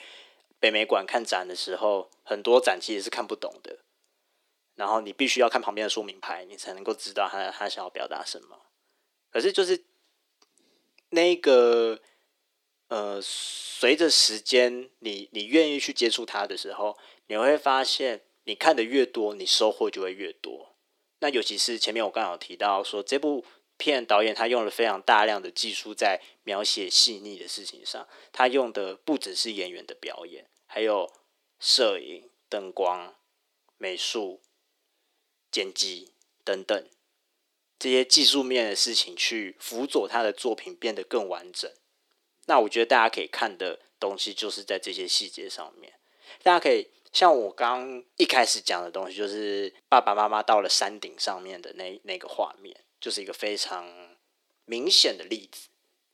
北美馆看展的时候，很多展其实是看不懂的，然后你必须要看旁边的说明牌，你才能够知道他他想要表达什么。可是就是那个呃，随着时间，你你愿意去接触它的时候，你会发现，你看的越多，你收获就会越多。那尤其是前面我刚有提到说这部。片导演他用了非常大量的技术在描写细腻的事情上，他用的不只是演员的表演，还有摄影、灯光、美术、剪辑等等这些技术面的事情去辅佐他的作品变得更完整。那我觉得大家可以看的东西就是在这些细节上面，大家可以像我刚一开始讲的东西，就是爸爸妈妈到了山顶上面的那那个画面。就是一个非常明显的例子